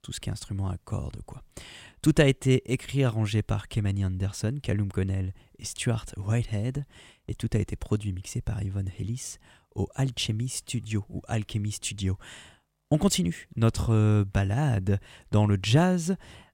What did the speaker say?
tout ce qui est instrument à cordes, quoi. Tout a été écrit et arrangé par Kemani Anderson, Kalum Connell et Stuart Whitehead. Et tout a été produit et mixé par Yvonne Hellis au Alchemy Studio. Ou Alchemy Studio. On continue notre balade dans le jazz